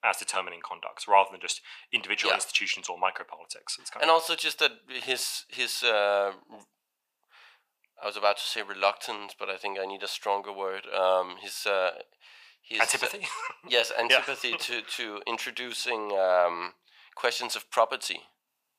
as determining conducts rather than just individual yeah. institutions or micro politics. And of also nice. just that his. his uh, i was about to say reluctant but i think i need a stronger word um, his, uh, his, Antipathy? Uh, yes antipathy <Yeah. laughs> to, to introducing um, questions of property